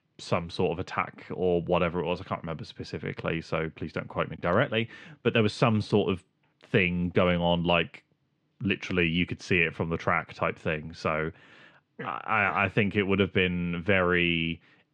some sort of attack or whatever it was I can't remember specifically so please don't quote me directly but there was some sort of thing going on like literally you could see it from the track type thing so i, I think it would have been very